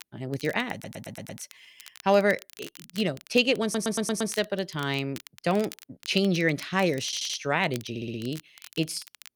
with your ads however you know take it one step at a time don't change your entire strategy it's